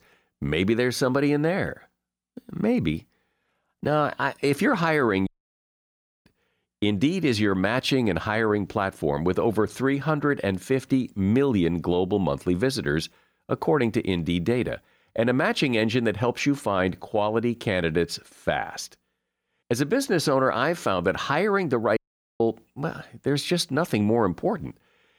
Maybe there's somebody in there. Maybe. Now, I, if you're hiring, Indeed is your matching and hiring platform with over 350 million global monthly visitors. According to Indeed data, and a matching engine that helps you find quality candidates fast. As a business owner, I've found that hiring the right people—well, there's just nothing more important.